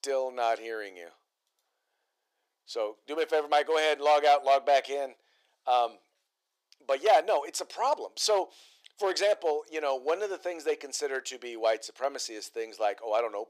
not hearing you so do me a favor mike go ahead and log out log back in um, but yeah no it's a problem so for example you know one of the things they consider to be white supremacy is things like oh i don't know